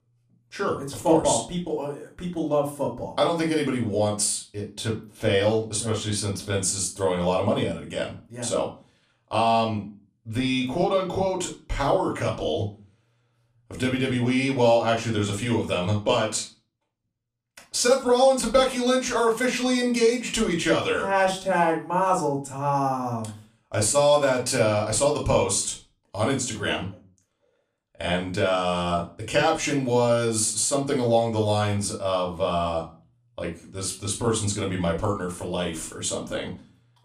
sure. It's of football. Course. People, people love football. I don't think anybody wants it to fail, especially right. since Vince is throwing a lot of money at it again. Yeah. So, um, the quote-unquote power couple of WWE. Well, actually, there's a few of them, but Seth Rollins and Becky Lynch are officially engaged to each other. Hashtag Mazel Tov. I saw that uh, I saw the post on Instagram, and uh, the caption was something along the lines of, uh, "Like this, this person's gonna be my partner for life or something."